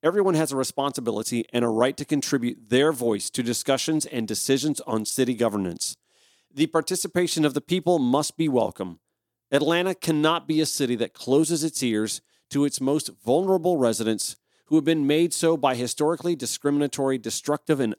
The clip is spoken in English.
Everyone has a responsibility and a right to contribute their voice to discussions and decisions on city governance. The participation of the people must be welcome. Atlanta cannot be a city that closes its ears to its most vulnerable residents who have been made so by historically discriminatory, destructive, and